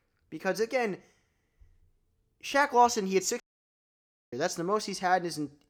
because again, Shaq Lawson he had six year. That's the most he's had in his,